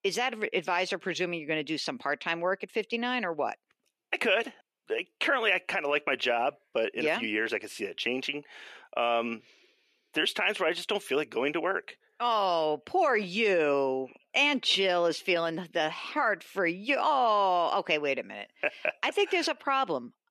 is that advisor presuming you're going to do some part time work at 59 or what? I could. Like, currently, I kind of like my job, but in yeah? a few years, I could see it changing. Um, there's times where I just don't feel like going to work. Oh, poor you. Aunt Jill is feeling the heart for you. Oh, okay. Wait a minute. I think there's a problem.